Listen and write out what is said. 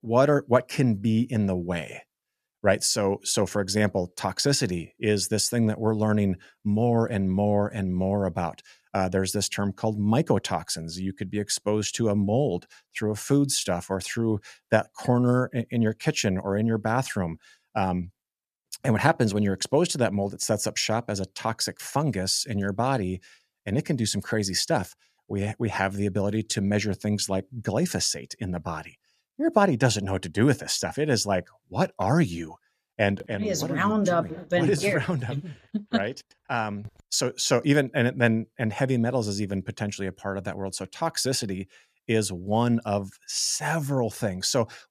what are what can be in the way, right? So, so for example, toxicity is this thing that we're learning more and more and more about. Uh, there's this term called mycotoxins. You could be exposed to a mold through a food stuff or through that corner in, in your kitchen or in your bathroom. Um, and what happens when you're exposed to that mold? It sets up shop as a toxic fungus in your body, and it can do some crazy stuff. We ha- we have the ability to measure things like glyphosate in the body. Your body doesn't know what to do with this stuff. It is like, what are you? And and it is roundup round right? Um, so so even and then and, and heavy metals is even potentially a part of that world. So toxicity is one of several things. So